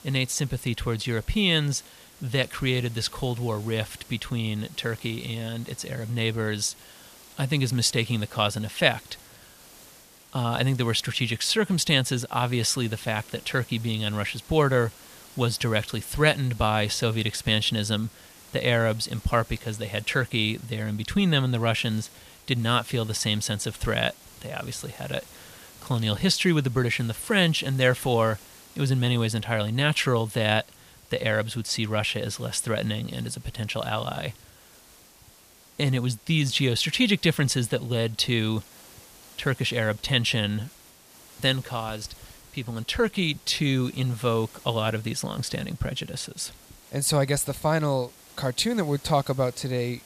innate sympathy towards Europeans that created this Cold War rift between Turkey and its Arab neighbors, I think is mistaking the cause and effect. Uh, I think there were strategic circumstances. Obviously, the fact that Turkey, being on Russia's border, was directly threatened by Soviet expansionism. The Arabs, in part because they had Turkey there in between them and the Russians, did not feel the same sense of threat. They obviously had a colonial history with the British and the French, and therefore it was in many ways entirely natural that the Arabs would see Russia as less threatening and as a potential ally. And it was these geostrategic differences that led to turkish arab tension then caused people in turkey to invoke a lot of these long-standing prejudices and so i guess the final cartoon that we'll talk about today